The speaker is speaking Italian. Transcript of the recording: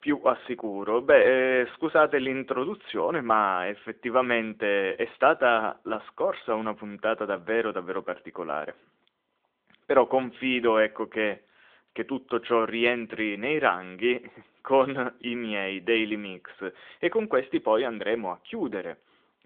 più assicuro. Beh, eh, scusate l'introduzione, ma effettivamente è stata la scorsa una puntata davvero davvero particolare. Però confido, ecco, che, che tutto ciò rientri nei ranghi con i miei Daily Mix. E con questi poi andremo a chiudere